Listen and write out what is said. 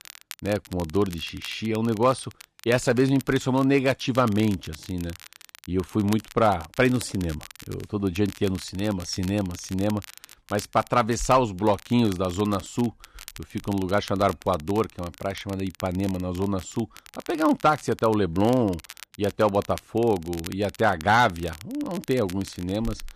né, com um odor de xixi, é um negócio, e essa vez me impressionou negativamente, assim, né? E eu fui muito pra para ir no cinema. Eu todo dia ia no cinema, cinema, cinema, mas para atravessar os bloquinhos da Zona Sul, eu fico num lugar chamado Arpoador, que é uma praia chamada Ipanema na Zona Sul, para pegar um táxi até o Leblon e até o Botafogo e até a Gávea. Não tem alguns cinemas,